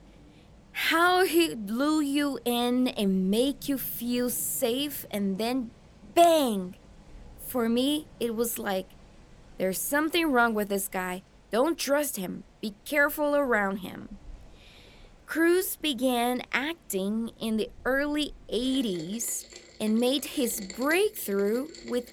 how he blew you in and make you feel safe and then bang. For me, it was like there's something wrong with this guy. Don't trust him. Be careful around him. Cruz began acting in the early 80s. And made his breakthrough with